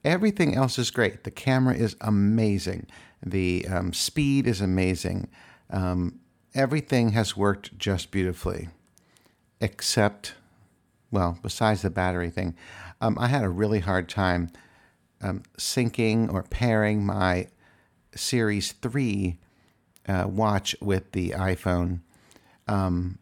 everything else is great the camera is amazing the um, speed is amazing um, everything has worked just beautifully except well, besides the battery thing, um, I had a really hard time um, syncing or pairing my Series Three uh, watch with the iPhone. Um,